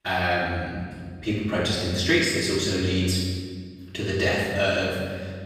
Um People protesting in the streets. This also leads to the death of